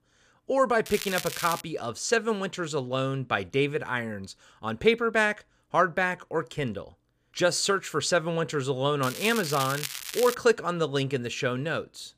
or by picking up a copy of Seven Winters Alone by David Irons on paperback, hardback, or Kindle. Just search for Seven Winters Alone on Amazon or click on the link in the show notes.